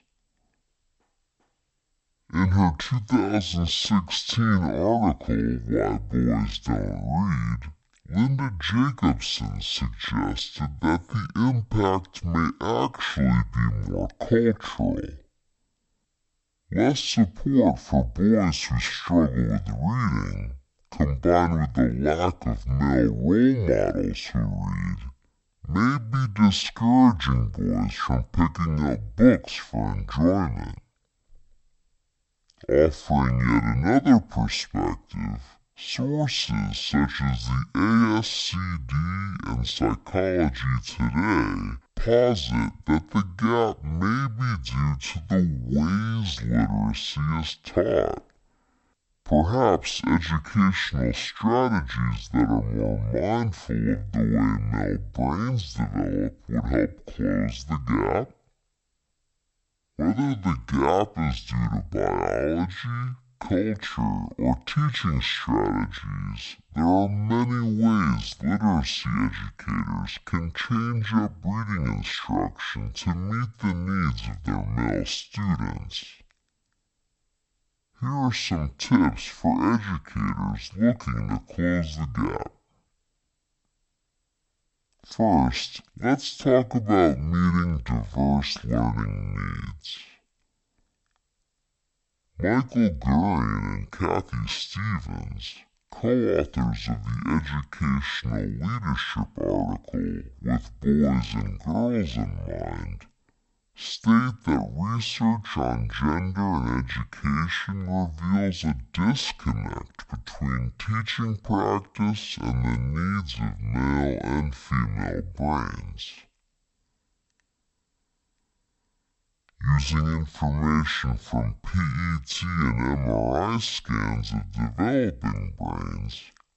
In her 2016 article, Why Boys Don't Read, Linda Jacobson suggested that the impact may actually be more cultural. Less support for boys who struggle with reading, combined with the lack of male role models who read, may be discouraging boys from picking up books for enjoyment. Offering yet another perspective, sources such as the ASCD and Psychology Today posit that the gap may be due to the ways literacy is taught. Perhaps educational strategies that are more mindful of the way male brains develop would help close the gap? Whether the gap is due to biology, culture, or teaching strategies, there are many ways literacy educators can change up reading instruction to meet the needs of their male students. Here are some tips for educators looking to close the gap. First, let's talk about meeting diverse learning needs. Michael Gurian and Kathy Stevens, co-authors of the educational leadership article With Boys and Girls in Mind, state that research on gender and education reveals a disconnect between teaching practice and the needs of male and female brains. Using information from PET and MRI scans of developing brains,